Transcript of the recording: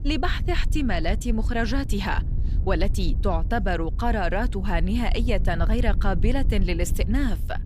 لبحث احتمالات مخرجاتها والتي تعتبر قراراتها نهائيه غير قابله للاستئناف